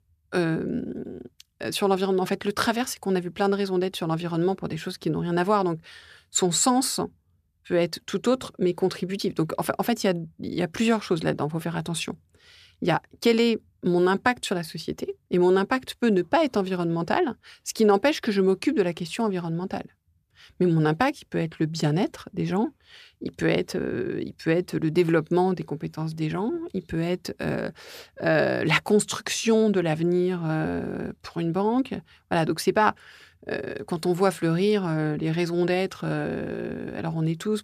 sur l'environnement. En fait, le travers, c'est qu'on a vu plein de raisons d'être sur l'environnement pour des choses qui n'ont rien à voir. Donc, son sens peut être tout autre, mais contributif. Donc, en fait, en il fait, y, y a plusieurs choses là-dedans, il faut faire attention. Il y a quel est. Mon impact sur la société et mon impact peut ne pas être environnemental, ce qui n'empêche que je m'occupe de la question environnementale. Mais mon impact, il peut être le bien-être des gens, il peut être, il peut être le développement des compétences des gens, il peut être euh, euh, la construction de l'avenir euh, pour une banque. Voilà, donc c'est pas euh, quand on voit fleurir euh, les raisons d'être, euh, alors on est tous